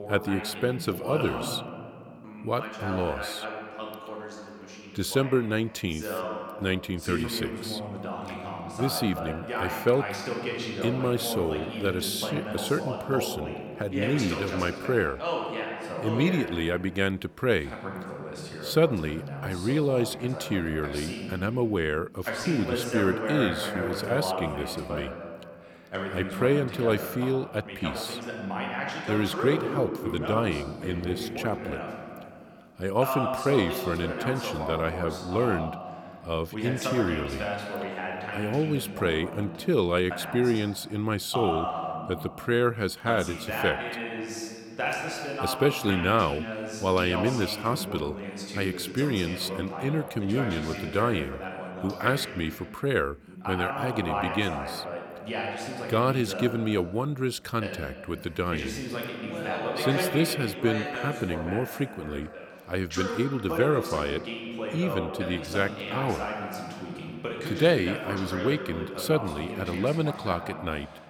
at the expense of others. What a loss. December 19, 1936. This evening I felt in my soul that a, cer- a certain person had need of my prayer. Immediately I began to pray. Suddenly I realize interiorly and am aware of who the Spirit is who is asking this of me. I pray until I feel at peace. There is great help for the dying in this chaplet. I often pray for an intention that I have learned of interiorly. I always pray until I experience in my soul that the prayer has had its effect. Especially now, while I am in this hospital, I experience an inner communion with the dying, who ask me for prayer when their agony begins. God has given me a wondrous contact with the dying. Since this has been happening more frequently, I have been able to verify it even to the exact hour. Today I was awakened suddenly at eleven o'clock at night